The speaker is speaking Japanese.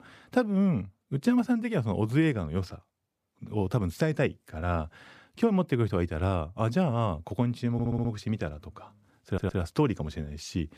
多分内山さん的にはそのオズ映画の良さを多分伝えたいから興味持ってくる人がいたらあじゃあここに注目してみたらとかそれはストーリーかもしれないし